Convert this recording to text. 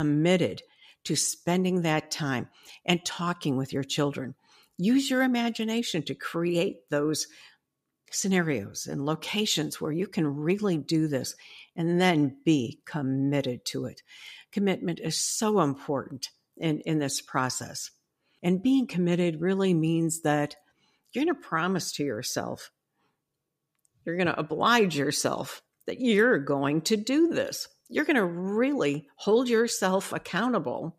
to spending that time and talking with your children. Use your imagination to create those scenarios and locations where you can really do this and then be committed to it. Commitment is so important in, in this process and being committed really means that you're going to promise to yourself you're going to oblige yourself that you're going to do this you're going to really hold yourself accountable